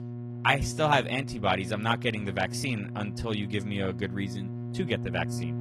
"I still have antibodies. I'm not getting the vaccine until you give me a good reason to get the vaccine."